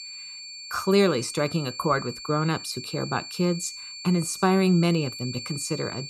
clearly striking a chord with grown-ups who care about kids and inspiring many of them to consider a